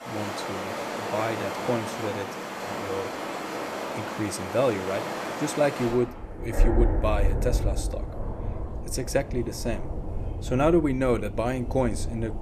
want to buy that coin so that it will increase in value, right? Just like you would if you would buy a Tesla stock. It's exactly the same. So now that we know that buying coins in the